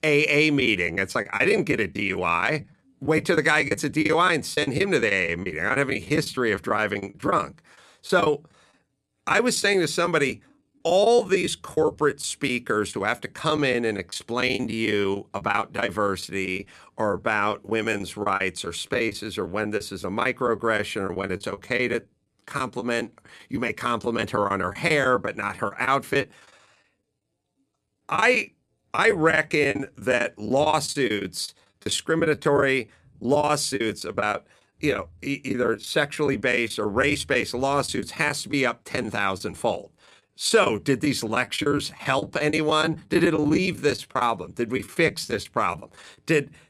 aa meeting it's like i didn't get a dui wait till the guy gets a dui and send him to the aa meeting i don't have any history of driving drunk so i was saying to somebody all these corporate speakers who have to come in and explain to you about diversity or about women's rights or spaces or when this is a microaggression or when it's okay to compliment you may compliment her on her hair but not her outfit i i reckon that lawsuits discriminatory lawsuits about you know either sexually based or race based lawsuits has to be up 10,000 fold so, did these lectures help anyone? Did it leave this problem? Did we fix this problem did